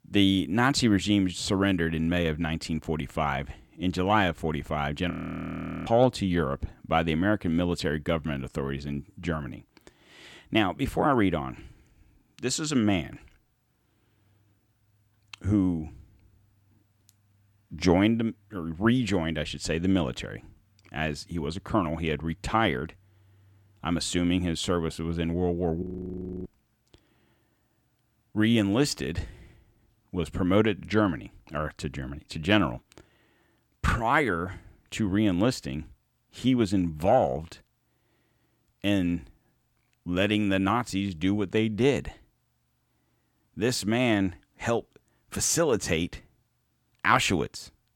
The Nazi regime surrendered in May of 1945. In July of 45, General called to Europe by the American military government authorities in Germany. Now, before I read on, this is a man who joined or rejoined, I should say, the military. As he was a colonel, he had retired. I'm assuming his service was in World War I. enlisted was promoted to Germany or to Germany, to general Prior to reenlisting, he was involved in letting the Nazis do what they did. This man helped facilitate Auschwitz.